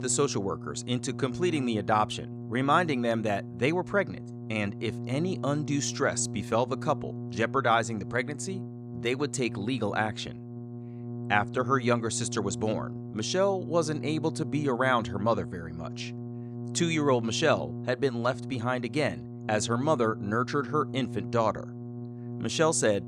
the social workers into completing the adoption, reminding them that they were pregnant, and if any undue stress befell the couple jeopardizing the pregnancy, they would take legal action. After her younger sister was born, Michelle wasn't able to be around her mother very much. Two year old Michelle had been left behind again as her mother nurtured her infant daughter. Michelle said